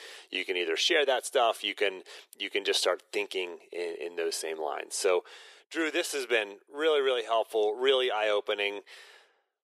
you can either share that stuff. You can you can just start thinking in, in those same lines. So, Drew, this has been really really helpful, really eye opening.